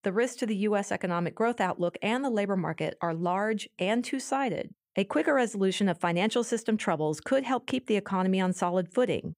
the risks to the U.S. economic growth outlook and the labor market are large and two sided. A quicker resolution of financial system troubles could help keep the economy on solid footing,